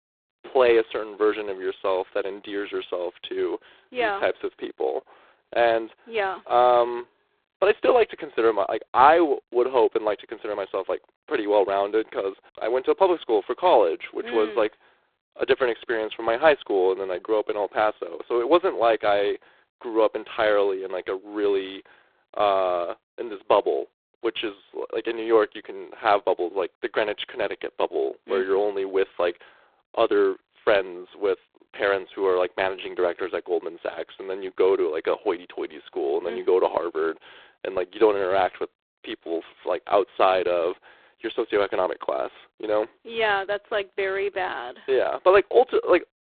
play a certain version of yourself that endears yourself to yeah. these types of people and yeah um but i still like to consider my like i w- would hope and like to consider myself like pretty well rounded because i went to a public school for college which mm. was like a different experience from my high school and then i grew up in el paso so it wasn't like i grew up entirely in like a really uh in this bubble which is like in New York you can have bubbles like the Greenwich Connecticut bubble where mm-hmm. you're only with like other friends with parents who are like managing directors at Goldman Sachs and then you go to like a Hoity-toity school and then mm-hmm. you go to Harvard and like you don't interact with people like outside of your socioeconomic class, you know. Yeah, that's like very bad. Yeah but like ulti-